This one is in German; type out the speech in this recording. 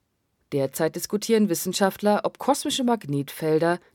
Derzeit diskutieren Wissenschaftler, ob kosmische Magnetfelder